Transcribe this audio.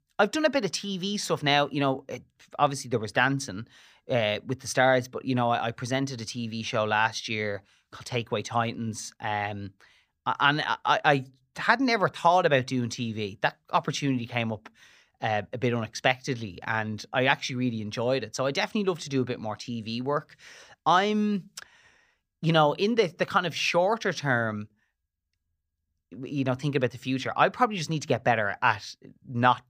I've done a bit of TV stuff now, you know, it, obviously there was dancing uh with the stars, but you know, I, I presented a TV show last year called Takeaway Titans. Um and I, I, I hadn't ever thought about doing TV. That opportunity came up uh, a bit unexpectedly and I actually really enjoyed it. So I definitely love to do a bit more TV work. I'm, you know, in the the kind of shorter term you know, think about the future, I probably just need to get better at not